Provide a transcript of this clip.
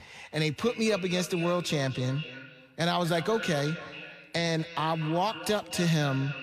And they put me up against the world champion. And I was like, okay. And I walked up to him